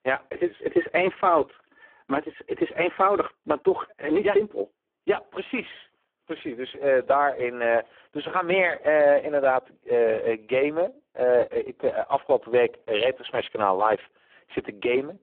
Ja, het is het is eenvoud, Maar het is, het is eenvoudig, maar toch eh, niet ja. simpel. Ja, precies. Precies, dus uh, daarin... Uh, dus we gaan meer uh, inderdaad uh, uh, gamen. Uh, ik, uh, afgelopen week Retro Smash kanaal live zitten gamen.